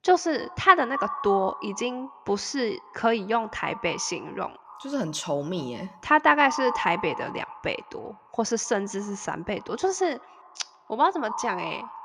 就是它的那个多，已经不是可以用台北形容，就是很稠密耶、欸。它大概是台北的两倍多，或是甚至是三倍多。就是我不知道怎么讲哎、